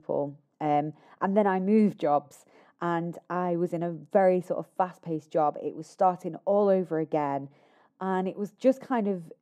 um, and then I moved jobs and I was in a very sort of fast paced job. It was starting all over again. And it was just kind of